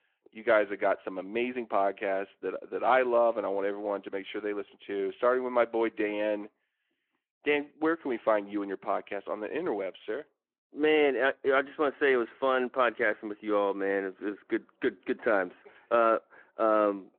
You guys have got some amazing podcasts that that I love, and I want everyone to make sure they listen to. Starting with my boy Dan. Dan, where can we find you and your podcast on the interweb, sir? Man, I, I just want to say it was fun podcasting with you all. Man, it was good, good, good times. Uh, um